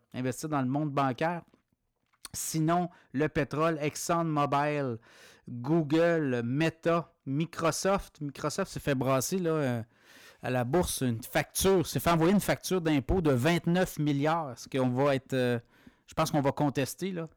investir dans le monde bancaire. Sinon, le pétrole, ExxonMobil, Google, Meta, Microsoft. Microsoft s'est fait brasser là, euh, à la bourse une facture. S'est fait envoyer une facture d'impôt de 29 milliards, ce qu'on va être, euh, je pense qu'on va contester là